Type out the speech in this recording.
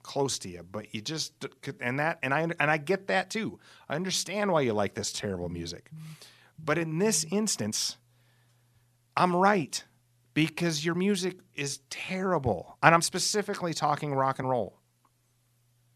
close to you but you just and that and i and i get that too i understand why you like this terrible music but in this instance i'm right because your music is terrible and i'm specifically talking rock and roll